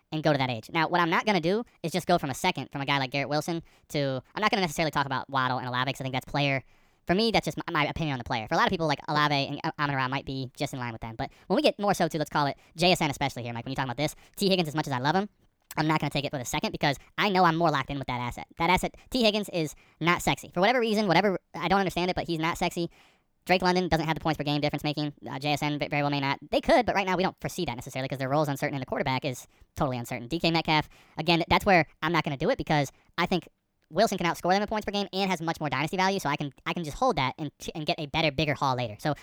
and go to that age. Now, what I'm not gonna do is just go from a second from a guy like Garrett Wilson. To, I'm not gonna necessarily talk about Waddle and Alave, because I think that's player for me, that's just my, my opinion on the player. For a lot of people, like Alave and Amin Ra might be just in line with them. But when we get more so to let's call it JSN, especially here, Mike, when you're talking about this, T. Higgins, as much as I love him, I'm not gonna take it for the second because I know I'm more locked in with that asset. That asset, T. Higgins is not sexy. For whatever reason, whatever I don't understand it, but he's not sexy. Drake London doesn't have the points per game difference making. Uh, JSN very well may not. They could, but right now we don't foresee that necessarily because their role is uncertain and the quarterback is totally uncertain. DK Metcalf, again, that's where I'm not going to do it because I think Wilson can outscore them in points per game and has much more dynasty value. So I can I can just hold that and and get a better, bigger haul later. So